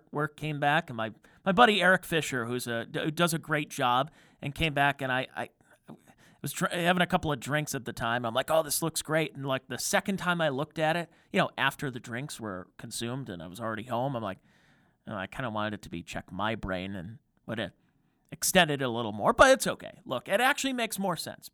work came back and my, my buddy Eric Fisher, who's a who does a great job and came back and I I, I was tr- having a couple of drinks at the time. I'm like, "Oh, this looks great." And like the second time I looked at it, you know, after the drinks were consumed and I was already home, I'm like you know, I kind of wanted it to be Check My Brain and what it extended it a little more, but it's okay. Look, it actually makes more sense